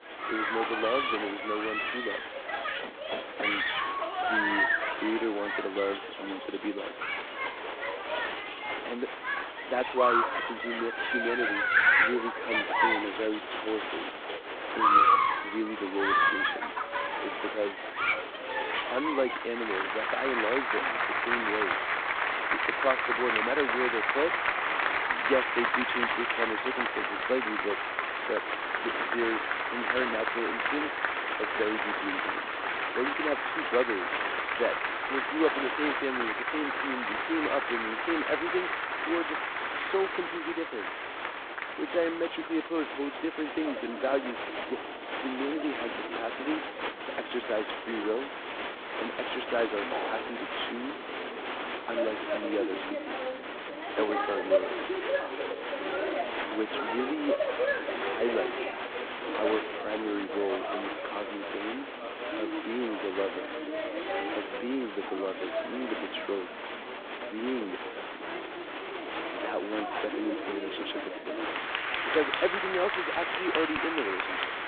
There was no beloved, and there was no one to love, and the. Creator wanted to love and wanted to be loved, and that's why I think humanity really comes in very powerfully in really the role of creation is because unlike animals that by and large they act the same way across the board no matter where they're put. Yes, they do change based upon their circumstances slightly, but but th- their inherent natural instincts are very deeply ingrained. Well, you can have two brothers. That were grew up in the same family, with the same community, same upbringing, same everything. Who are just so completely different. Who are diametrically opposed, hold different things and values. The humanity has the capacity to exercise free will, and exercise our capacity to choose, unlike any other species that we're currently aware of. Which really highlights our primary role in this cosmic game of being the lover. Of being the beloved, being the betrothed, being that one stepping into the relationship with the divine. Because everything else is actually already in the relationship.